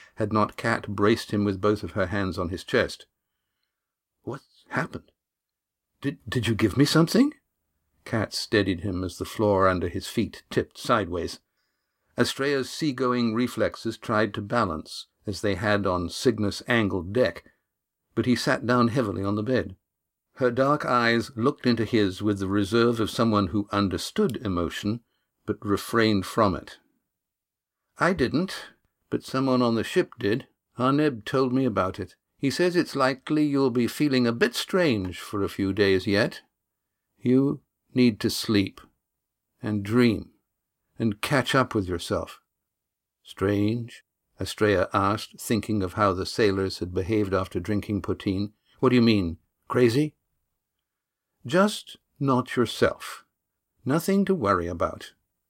had not Kat braced him with both of her hands on his chest what's happened did did you give me something cat steadied him as the floor under his feet tipped sideways Astrea's sea-going reflexes tried to balance as they had on Cygnus angled deck, but he sat down heavily on the bed. Her dark eyes looked into his with the reserve of someone who understood emotion but refrained from it. I didn't, but someone on the ship did. Arneb told me about it. He says it's likely you'll be feeling a bit strange for a few days yet. You need to sleep and dream. And catch up with yourself, strange. Estrella asked, thinking of how the sailors had behaved after drinking poteen. What do you mean, crazy? Just not yourself. Nothing to worry about.